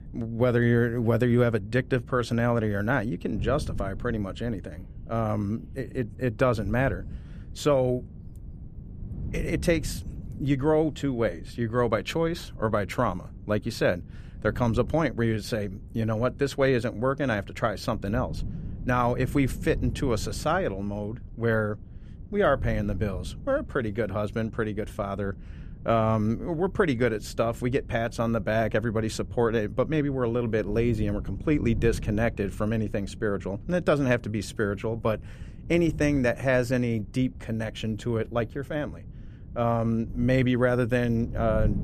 Whether you're whether you have addictive personality or not, you can justify pretty much anything. Um, it, it it doesn't matter. So it it takes you grow two ways. You grow by choice or by trauma. Like you said, there comes a point where you say, you know what, this way isn't working. I have to try something else. Now, if we fit into a societal mode where we are paying the bills. We're a pretty good husband, pretty good father. Um, we're pretty good at stuff. We get pats on the back. Everybody support it, but maybe we're a little bit lazy and we're completely disconnected from anything spiritual. And it doesn't have to be spiritual, but anything that has any deep connection to it, like your family. Um, maybe rather than